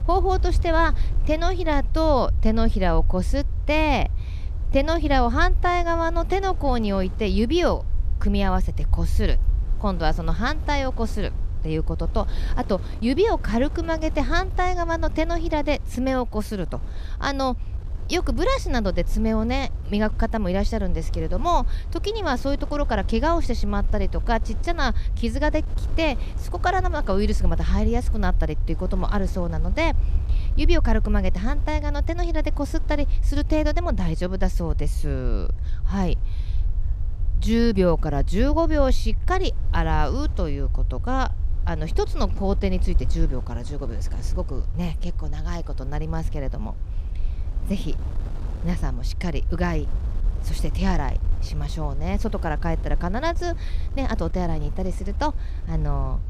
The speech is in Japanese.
方法としては手のひらと手のひらをこすって手のひらを反対側の手の甲に置いて指を組み合わせてこする今度はその反対をこする。っていうこととあと指を軽く曲げて反対側の手のひらで爪をこするとあのよくブラシなどで爪をね磨く方もいらっしゃるんですけれども時にはそういうところから怪我をしてしまったりとかちっちゃな傷ができてそこからかウイルスがまた入りやすくなったりっていうこともあるそうなので指を軽く曲げて反対側の手のひらでこすったりする程度でも大丈夫だそうです。秒、はい、秒かから15秒しっかり洗ううとということがあの一つの工程について10秒から15秒ですからすごくね結構長いことになりますけれどもぜひ皆さんもしっかりうがいそして手洗いしましょうね外から帰ったら必ず、ね、あとお手洗いに行ったりするとあの